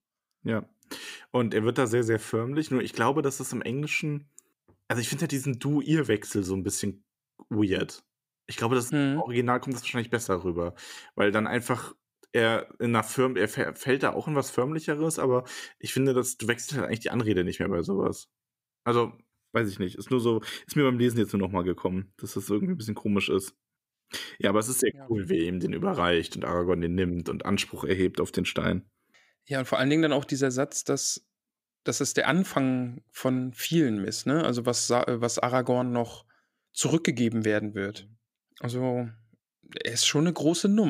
Ja. Und er wird da sehr, sehr förmlich. Nur ich glaube, dass das im Englischen. Also ich finde ja diesen Du-Ihr-Wechsel so ein bisschen weird. Ich glaube, das hm. Original kommt das wahrscheinlich besser rüber. Weil dann einfach er in der Firm. Er fällt da auch in was Förmlicheres. Aber ich finde, du wechselst halt eigentlich die Anrede nicht mehr bei sowas. Also. Weiß ich nicht, ist nur so, ist mir beim Lesen jetzt nur nochmal gekommen, dass das irgendwie ein bisschen komisch ist. Ja, aber es ist sehr cool, ja. wer ihm den überreicht und Aragorn den nimmt und Anspruch erhebt auf den Stein. Ja, und vor allen Dingen dann auch dieser Satz, dass, dass es der Anfang von vielen ist, ne? Also, was, was Aragorn noch zurückgegeben werden wird. Also, er ist schon eine große